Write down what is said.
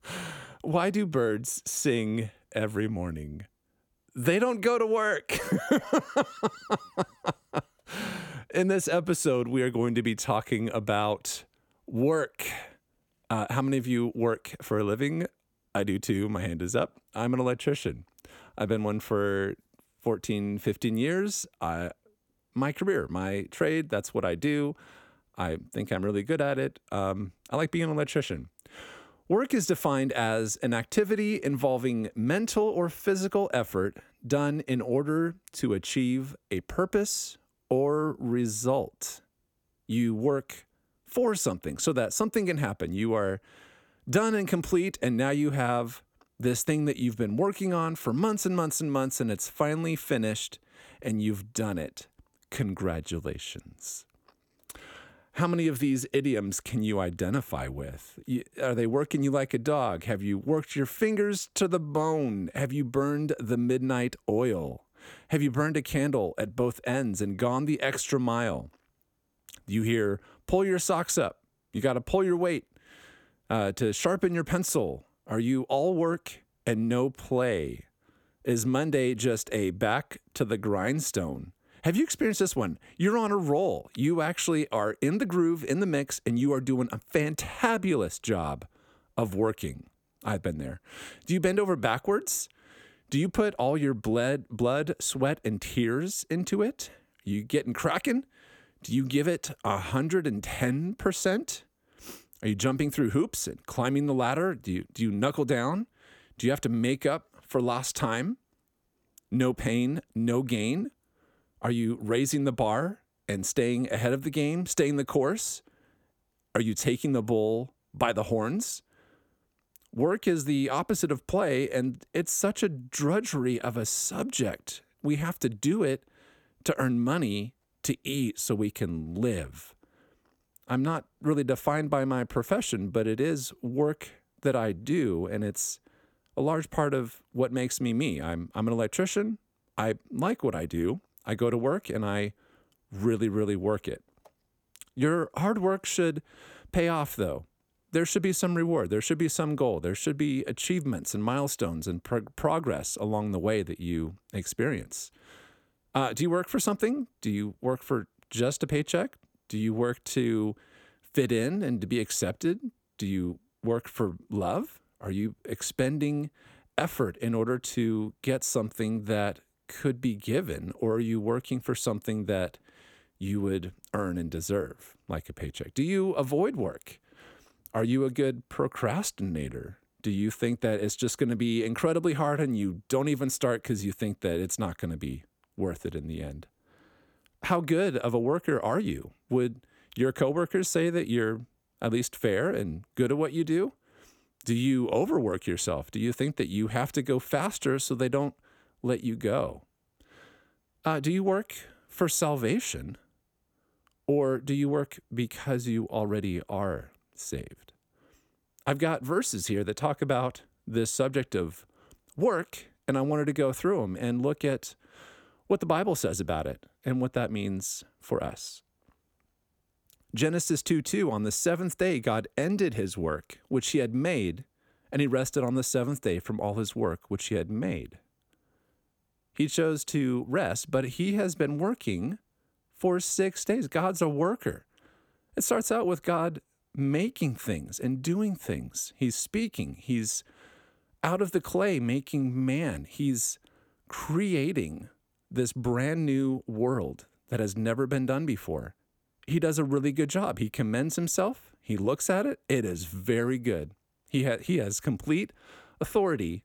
why do birds sing every morning? They don't go to work. In this episode, we are going to be talking about work. Uh, how many of you work for a living? I do too. My hand is up. I'm an electrician. I've been one for 14, 15 years. I, my career, my trade, that's what I do. I think I'm really good at it. Um, I like being an electrician. Work is defined as an activity involving mental or physical effort done in order to achieve a purpose or result. You work. For something, so that something can happen. You are done and complete, and now you have this thing that you've been working on for months and months and months, and it's finally finished, and you've done it. Congratulations. How many of these idioms can you identify with? Are they working you like a dog? Have you worked your fingers to the bone? Have you burned the midnight oil? Have you burned a candle at both ends and gone the extra mile? You hear, pull your socks up. You got to pull your weight uh, to sharpen your pencil. Are you all work and no play? Is Monday just a back to the grindstone? Have you experienced this one? You're on a roll. You actually are in the groove, in the mix, and you are doing a fantabulous job of working. I've been there. Do you bend over backwards? Do you put all your blood, blood, sweat, and tears into it? You getting cracking? Do you give it 110%? Are you jumping through hoops and climbing the ladder? Do you, do you knuckle down? Do you have to make up for lost time? No pain, no gain. Are you raising the bar and staying ahead of the game, staying the course? Are you taking the bull by the horns? Work is the opposite of play, and it's such a drudgery of a subject. We have to do it to earn money. To eat so we can live. I'm not really defined by my profession, but it is work that I do, and it's a large part of what makes me me. I'm, I'm an electrician. I like what I do. I go to work and I really, really work it. Your hard work should pay off, though. There should be some reward. There should be some goal. There should be achievements and milestones and pro- progress along the way that you experience. Uh, do you work for something? Do you work for just a paycheck? Do you work to fit in and to be accepted? Do you work for love? Are you expending effort in order to get something that could be given? Or are you working for something that you would earn and deserve, like a paycheck? Do you avoid work? Are you a good procrastinator? Do you think that it's just going to be incredibly hard and you don't even start because you think that it's not going to be? worth it in the end. how good of a worker are you? would your coworkers say that you're at least fair and good at what you do? do you overwork yourself? do you think that you have to go faster so they don't let you go? Uh, do you work for salvation or do you work because you already are saved? i've got verses here that talk about this subject of work and i wanted to go through them and look at. What the Bible says about it and what that means for us. Genesis 2:2 On the seventh day, God ended his work which he had made, and he rested on the seventh day from all his work which he had made. He chose to rest, but he has been working for six days. God's a worker. It starts out with God making things and doing things. He's speaking, he's out of the clay making man, he's creating. This brand new world that has never been done before. He does a really good job. He commends himself. He looks at it. It is very good. He, ha- he has complete authority